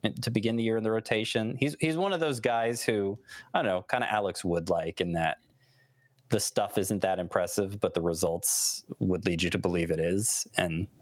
to begin the year in the rotation. He's he's one of those guys who, I don't know, kind of Alex would like in that the stuff isn't that impressive, but the results would lead you to believe it is. And